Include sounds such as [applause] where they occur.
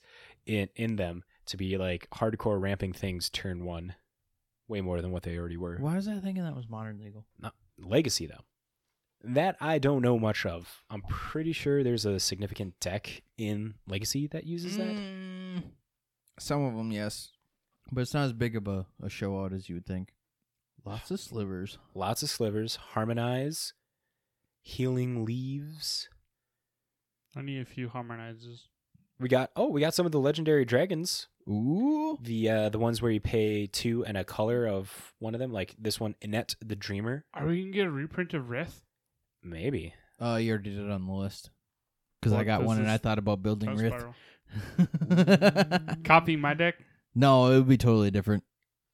in in them to be like hardcore ramping things turn one, way more than what they already were. Why was I thinking that was Modern legal? Not Legacy though. That I don't know much of. I'm pretty sure there's a significant deck in Legacy that uses mm. that. Some of them, yes. But it's not as big of a, a show out as you would think. Lots, lots of slivers. Lots of slivers. Harmonize. Healing leaves. I need a few harmonizes. We got, oh, we got some of the legendary dragons. Ooh. The uh, the ones where you pay two and a color of one of them, like this one, Annette the Dreamer. Are we going to get a reprint of Wrath? Maybe. Oh, uh, you already did it on the list. Because well, I got one and I thought about building Rift. [laughs] Copying my deck? No, it would be totally different.